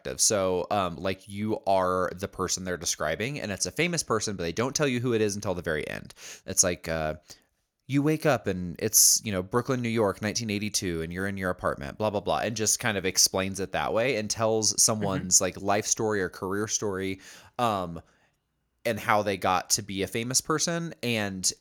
So, um like you are the person they're describing and it's a famous person, but they don't tell you who it is until the very end. It's like uh you wake up and it's, you know, Brooklyn, New York, 1982 and you're in your apartment, blah blah blah and just kind of explains it that way and tells someone's like life story or career story. Um and how they got to be a famous person, and